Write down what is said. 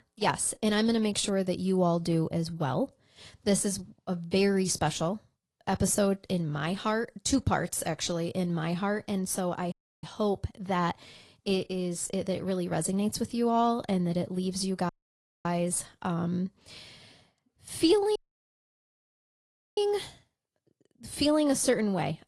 Yes, and I'm going to make sure that you all do as well. This is a very special episode in my heart. Two parts, actually, in my heart. And so I hope that it is that it really resonates with you all, and that it leaves you guys um, feeling feeling a certain way